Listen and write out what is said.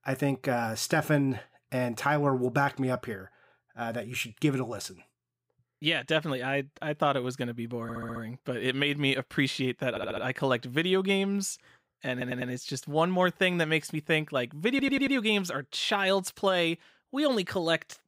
I think uh, Stefan and Tyler will back me up here uh, that you should give it a listen. Yeah, definitely. I I thought it was going to be boring, but it made me appreciate that I collect video games, and it's just one more thing that makes me think like video games are child's play. We only collect